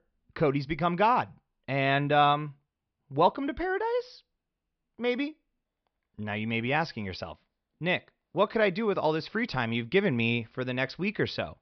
Cody's become God. And um, welcome to paradise. Maybe. Now you may be asking yourself, Nick, what could I do with all this free time you've given me for the next week or so?